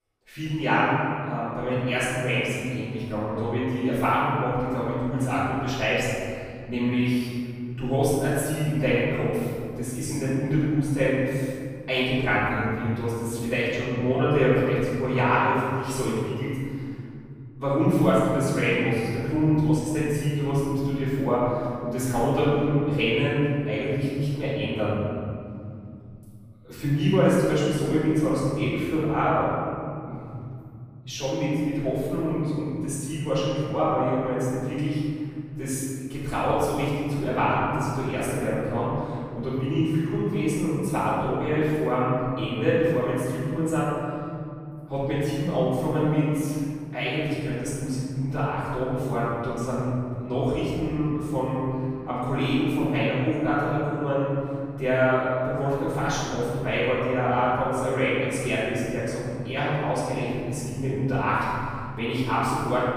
vielen Jahren ähm, bei meinem ersten Ramp-Sieg ähnlich gegangen. Und da habe ich die Erfahrung gemacht, die glaube ich du jetzt auch beschreibst, nämlich du hast ein Ziel in deinem Kopf. Das ist in deinem Unterbewusstsein eingebrannt irgendwie. Und du hast das vielleicht schon Monate oder vielleicht sogar Jahre für dich so entwickelt. Warum fährst du das Ram? Was ist der Grund? Was ist dein Ziel? Was nimmst du dir vor? Und das kann man dann im Rennen eigentlich nicht mehr ändern. Für mich war das zum Beispiel so: Ich bin 2011 dann auch schon mit, mit Hoffnung und, und das Ziel war schon klar, aber ich habe mir jetzt nicht wirklich das getraut, so richtig zu erwarten, dass ich da Erster werden kann. Und dann bin ich in Führung gewesen und zwei Tage vor dem Ende, bevor wir ins Ziel gekommen sind, hat mein Team angefangen mit. Eigentlich könntest du es unter acht Tagen fahren. Und dann sind Nachrichten von am Kollegen vom Rainer Hochgarterer gekommen, der beim Wolfgang Fasching oft dabei war, der auch ganz ein Ram-Experte ist und der hat gesagt hat, er hat ausgerechnet, es ginge unter acht. Wenn ich ab sofort